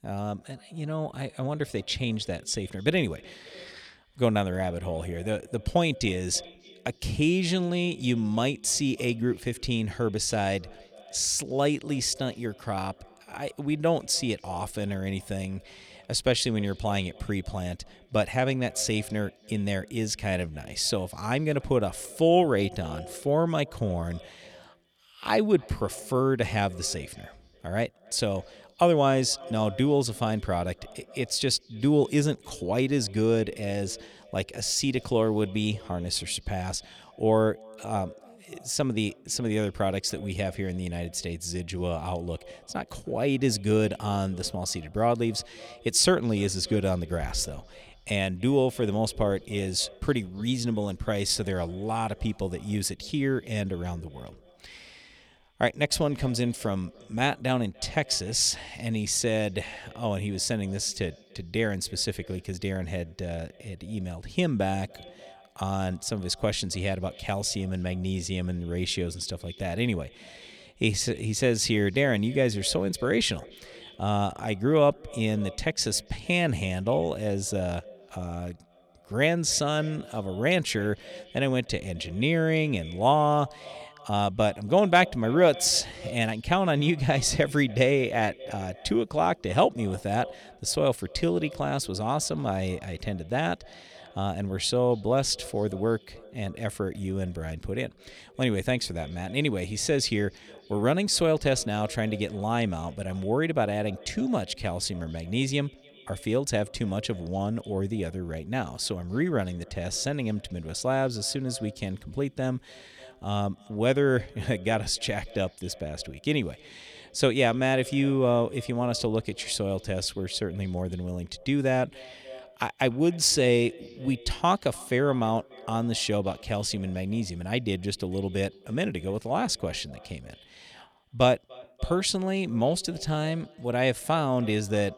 And, you know, I, I wonder if they changed that safener. But anyway, going down the rabbit hole here. the The point is, occasionally you might see a group 15 herbicide slightly stunt your crop i we don't see it often or anything especially when you're applying it pre-plant but having that safener in there is kind of nice so if i'm going to put a full rate on for my corn i would prefer to have the safener all right so otherwise no Dual's a fine product it's just dual isn't quite as good as like acetochlor would be harness or surpass or um some of the some of the other products that we have here in the United States, Zidua Outlook, it's not quite as good on the small seeded broadleaves. It certainly is as good on the grass, though. And Dual, for the most part, is pretty reasonable in price, so there are a lot of people that use it here and around the world. All right, next one comes in from Matt down in Texas, and he said, "Oh, and he was sending this to to Darren specifically because Darren had uh, had emailed him back." on some of his questions he had about calcium and magnesium and the ratios and stuff like that. Anyway, he, he says here, Darren, you guys are so inspirational. Uh, I grew up in the Texas panhandle as a, a grandson of a rancher. Then I went to engineering and law, uh, but I'm going back to my roots, and I can count on you guys every day at uh, 2 o'clock to help me with that. The soil fertility class was awesome. I, I attended that. Uh, and we're so blessed for the work and effort you and Brian put in. Well, anyway, thanks for that, Matt. And anyway, he says here we're running soil tests now, trying to get lime out. But I'm worried about adding too much calcium or magnesium. Our fields have too much of one or the other right now. So I'm rerunning the tests, sending them to Midwest Labs as soon as we can complete them. Um, weather got us jacked up this past week. Anyway, so yeah, Matt, if you uh, if you want us to look at your soil tests, we're certainly more than willing to do that. I would say we talk a fair amount on the show about calcium and magnesium, and I did just a little bit a minute ago with the last question that came in. But personally, most of the time, what I have found is that